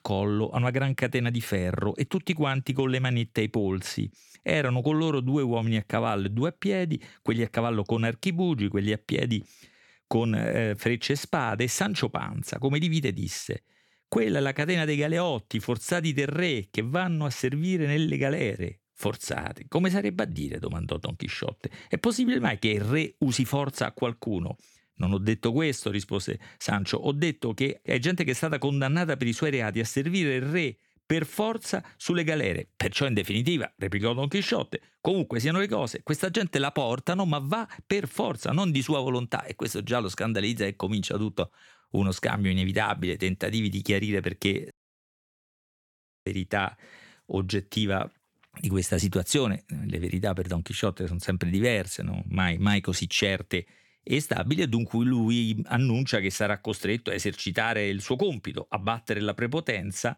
collo a una gran catena di ferro e tutti quanti con le manette ai polsi. Erano con loro due uomini a cavallo e due a piedi: quelli a cavallo con archibugi, quelli a piedi con eh, frecce e spade. E Sancio Panza, come divide, disse: 'Quella è la catena dei galeotti forzati del re che vanno a servire nelle galere'. Forzati. Come sarebbe a dire domandò Don Chisciotte? È possibile mai che il re usi forza a qualcuno? Non ho detto questo, rispose Sancho. Ho detto che è gente che è stata condannata per i suoi reati a servire il re per forza sulle galere. Perciò in definitiva replicò Don Chisciotte, comunque siano le cose, questa gente la portano, ma va per forza, non di sua volontà e questo già lo scandalizza e comincia tutto uno scambio inevitabile, tentativi di chiarire perché verità oggettiva Di questa situazione, le verità per Don Chisciotte sono sempre diverse, non mai mai così certe e stabili. Dunque, lui annuncia che sarà costretto a esercitare il suo compito, a battere la prepotenza